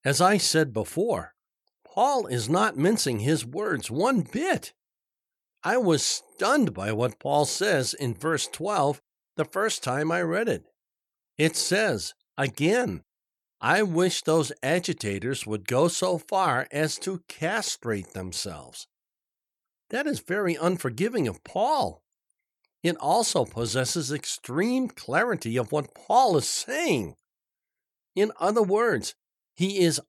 As I said before, Paul is not mincing his words one bit. I was stunned by what Paul says in verse 12 the first time I read it. It says, again, I wish those agitators would go so far as to castrate themselves. That is very unforgiving of Paul. It also possesses extreme clarity of what Paul is saying. In other words, he is